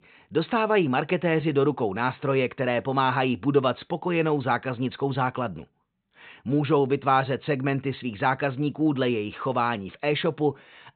dostávají marketézy do rukou nástroje, které pomáhají budovat spokojenou zákaznickou základnu. Můžou vytvářet segmenty svých zákazníků dle jejich chování v e-shopu